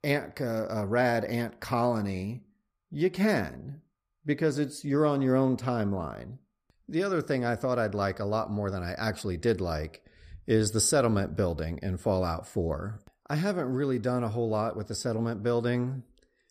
ant, a rad ant colony, you can, because it's, you're on your own timeline. The other thing I thought I'd like a lot more than I actually did like. Is the settlement building in Fallout 4? I haven't really done a whole lot with the settlement building